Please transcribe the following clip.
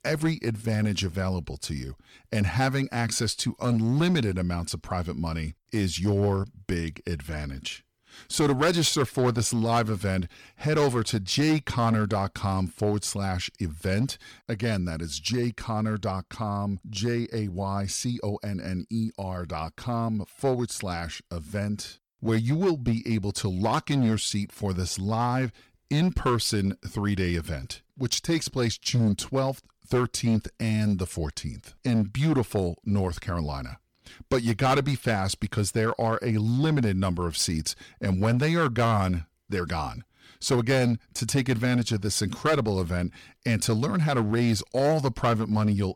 every advantage available to you. And having access to unlimited amounts of private money is your big advantage. So, to register for this live event, head over to jconner.com forward slash event. Again, that is jconner.com, j-a-y-c-o-n-n-e-r.com forward slash event, where you will be able to lock in your seat for this live event. In person three day event, which takes place June 12th, 13th, and the 14th in beautiful North Carolina. But you got to be fast because there are a limited number of seats, and when they are gone, they're gone so again to take advantage of this incredible event and to learn how to raise all the private money